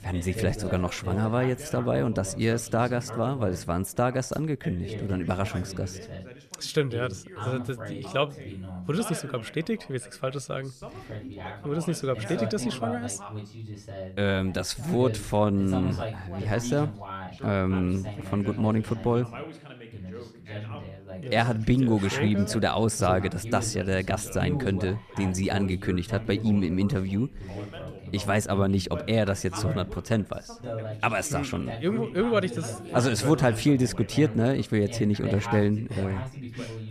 werden Sie vielleicht sogar noch schwanger war jetzt dabei und dass Ihr Stargast war? Weil es war ein Stargast angekündigt oder ein Überraschungsgast. Das stimmt, ja. Das, das, das, ich glaube, wurde es nicht sogar bestätigt? Ich will jetzt nichts Falsches sagen. Wurde das nicht sogar bestätigt, dass sie schwanger ist? Ähm, das wurde von, wie heißt der? von Good Morning Football. Der er hat Peter Bingo Schräger. geschrieben zu der Aussage, also, dass das ja der Gast sein könnte, den sie angekündigt hat bei ihm im Interview. Ich weiß aber nicht, ob er das jetzt zu 100 Prozent weiß. Aber es sah m- schon. Irgendwo, irgendwo hatte ich das. Also es wurde nicht. halt viel diskutiert, ne? Ich will jetzt hier nicht unterstellen, äh,